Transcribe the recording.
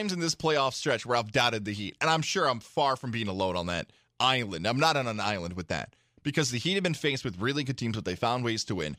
in this playoff stretch where I've doubted the Heat, and I'm sure I'm far from being alone on that island. I'm not on an island with that. Because the Heat had been faced with really good teams, but they found ways to win.